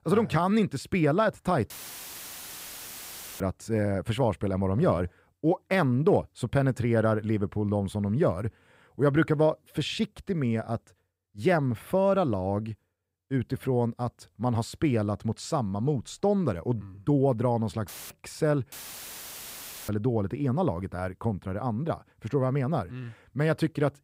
Alltså, de kan inte spela ett tajtare svårforcerat eh, försvarsspel än vad de gör. Och ändå så penetrerar Liverpool de som de gör. Och jag brukar vara försiktig med att jämföra lag utifrån att man har spelat mot samma motståndare och mm. då dra någon slags växel eller dåligt det ena laget är kontra det andra. Förstår du vad jag menar? Mm. Men jag tycker att